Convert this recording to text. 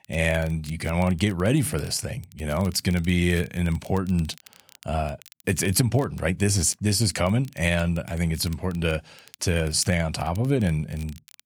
and you kind of want to get ready for this thing. You know it's going to be an important, uh, it's it's important, right? This is this is coming, and I think it's important to to stay on top of it and and